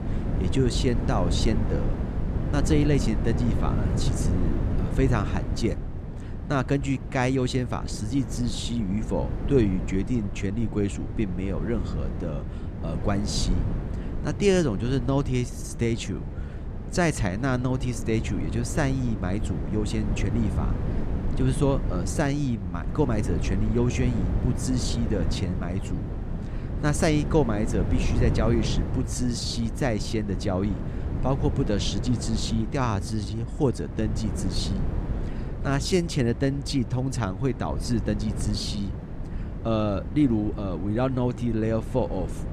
，也就是先到先得。那这一类型的登记法呢，其实呃非常罕见。那根据该优先法实际知悉与否，对于决定权利归属并没有任何的呃关系。那第二种就是 Notice s t a t u e 再采纳 n o t i c statute，也就是善意买主优先权利法，就是说，呃，善意买购买者权利优先以不知悉的钱买主。那善意购买者必须在交易时不知悉在先的交易，包括不得实际知悉、调查知悉或者登记知悉。那先前的登记通常会导致登记知悉。呃，例如，呃，without n o t i l e t e r 4 o f